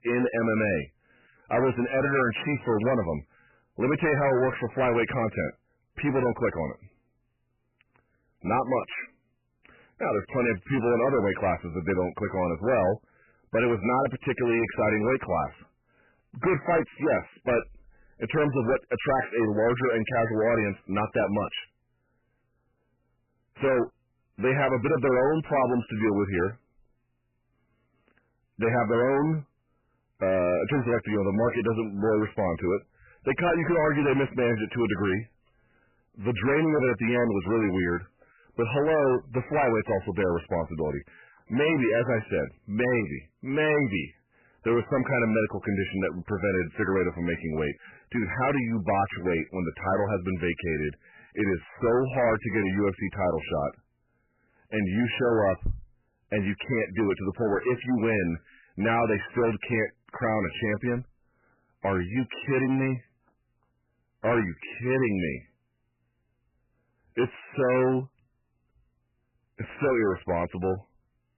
in MMA. I was an editor in chief for one of them. Let me tell you how it works for flyweight content. People don't click on it. Not much. Now, there's plenty of people in other weight classes that they don't click on as well, but it was not a particularly exciting weight class. Good fights, yes, but in terms of what attracts a larger and casual audience, not that much. So, they have a bit of their own problems to deal with here. They have their own, uh, in terms of like the, you know, the market doesn't really respond to it. They caught, you can argue they mismanaged it to a degree. The draining of it at the end was really weird. But hello, the flyweights also bear responsibility. Maybe, as I said, maybe, maybe there was some kind of medical condition that prevented Figueredo from making weight. Dude, how do you botch weight when the title has been vacated? It is so hard to get a UFC title shot and you show up and you can't do it to the point where if you win now they still can't crown a champion are you kidding me are you kidding me it's so it's so irresponsible